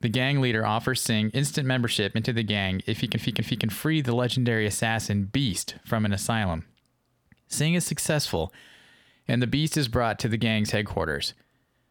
The gang leader offers Sing instant membership into the gang if he can free the legendary assassin Beast from an asylum. Sing is successful, and the Beast is brought to the gang's headquarters.